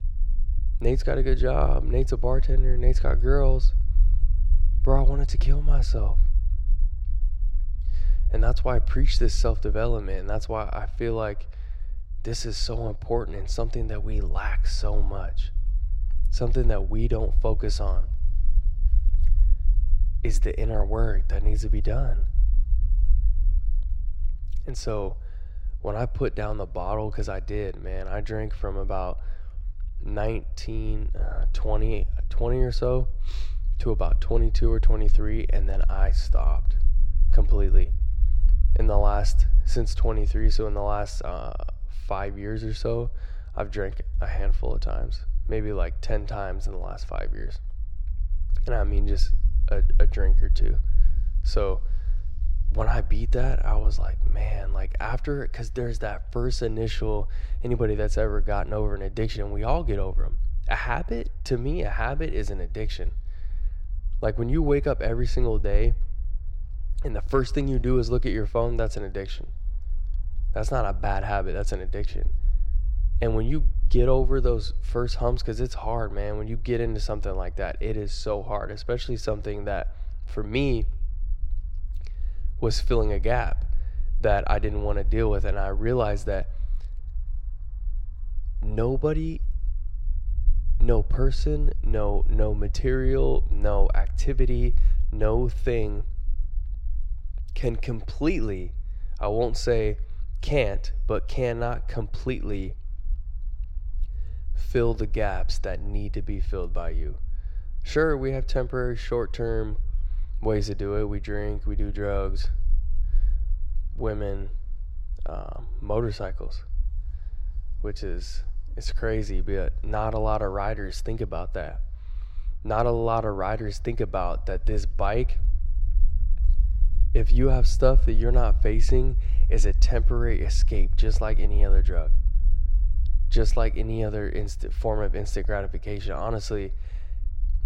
Nate's got a good job. Nate's a bartender. Nate's got girls. Bro, I wanted to kill myself. And that's why I preach this self development. And that's why I feel like this is so important and something that we lack so much. Something that we don't focus on is the inner work that needs to be done. And so when I put down the bottle, because I did, man, I drank from about. 19, uh, 20, 20 or so to about 22 or 23, and then I stopped completely in the last since 23. So, in the last uh, five years or so, I've drank a handful of times, maybe like 10 times in the last five years. And I mean, just a, a drink or two. So, when I beat that, I was like, man, like after, because there's that first initial, anybody that's ever gotten over an addiction, we all get over them. A habit, to me, a habit is an addiction. Like when you wake up every single day and the first thing you do is look at your phone, that's an addiction. That's not a bad habit, that's an addiction. And when you get over those first humps, because it's hard, man, when you get into something like that, it is so hard, especially something that for me, was filling a gap that i didn't want to deal with and i realized that nobody no person no no material no activity no thing can completely i won't say can't but cannot completely fill the gaps that need to be filled by you sure we have temporary short-term Ways to do it. We drink, we do drugs, women, uh, motorcycles, which is, it's crazy, but not a lot of riders think about that. Not a lot of riders think about that this bike, if you have stuff that you're not facing, is a temporary escape, just like any other drug, just like any other instant form of instant gratification. Honestly,